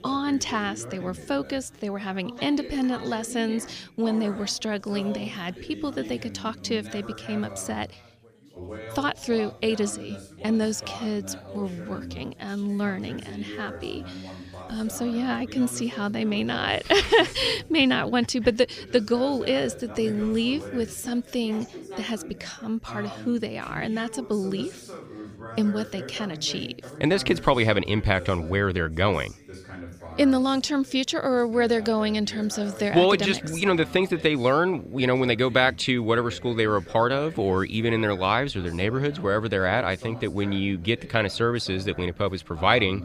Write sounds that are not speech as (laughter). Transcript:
on task, they were focused, they were having independent lessons when they were struggling, they had people that they could talk to if they became upset, thought through A to Z. And those kids were working and learning and happy. Um. So yeah, I can see how they may not, (laughs) may not want to. But the, the goal is that they leave with something that has become part of who they are, and that's a belief in what they can achieve. And those kids probably have an impact on where they're going, in the long term future, or where they're going in terms of their. Well, academics? it just you know the things that they learn, you know, when they go back to whatever school they were a part of, or even in their lives or their neighborhoods, wherever they're at. I think that when you get the kind of services that Lena Pub is providing.